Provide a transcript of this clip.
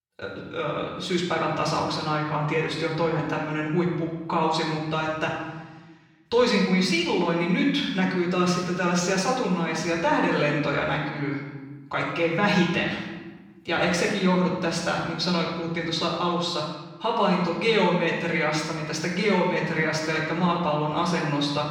syyspäivän tasauksen aikaan tietysti on toinen tämmöinen huippukausi, mutta että toisin kuin silloin, niin nyt näkyy taas sitten tällaisia satunnaisia tähdenlentoja näkyy kaikkein vähiten. Ja eikö sekin johdu tästä, niin kuin sanoit, puhuttiin tuossa alussa, havaintogeometriasta, niin tästä geometriasta, eli maapallon asennosta